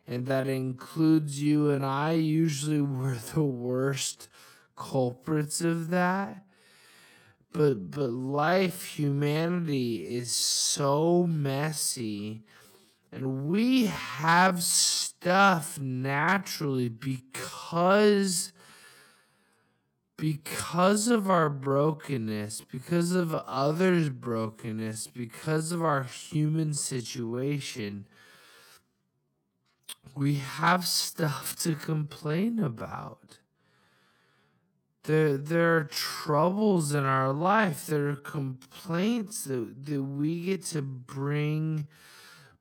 and that includes you and i usually we're the worst culprits of that but, but life humanity is so messy and we have stuff naturally because because of our brokenness because of others brokenness because of our human situation we have stuff to complain about there, there are troubles in our life there are complaints that, that we get to bring